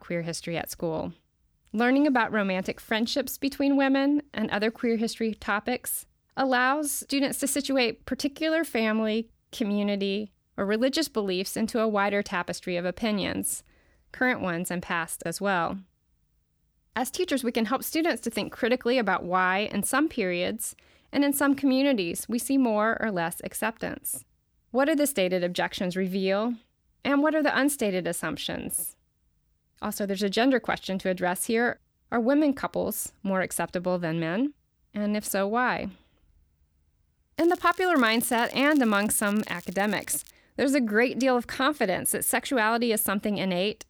queer history at school. Learning about romantic friendships between women and other queer history topics allows students to situate particular family, community, or religious beliefs into a wider tapestry of opinions, current ones and past as well. As teachers, we can help students to think critically about why, in some periods and in some communities, we see more or less acceptance. What do the stated objections reveal? And what are the unstated assumptions? Also, there's a gender question to address here. Are women couples more acceptable than men? And if so, why? In the popular mindset and among some academics, there's a great deal of confidence that sexuality is something innate